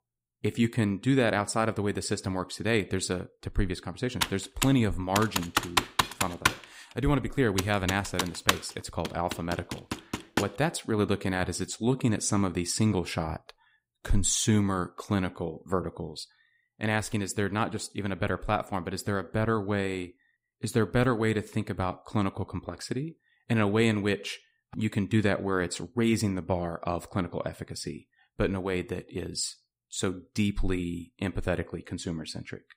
if you can do that outside of the way the system works today there's a to previous conversations there's plenty of margin to funnel that. I do want to be clear, we have an asset in the space. It's called Alpha Medical. What that's really looking at is it's looking at some of these single shot consumer clinical verticals and asking, is there not just even a better platform, but is there a better way, is there a better way to think about clinical complexity and in a way in which you can do that where it's raising the bar of clinical efficacy, but in a way that is so deeply empathetically consumer centric.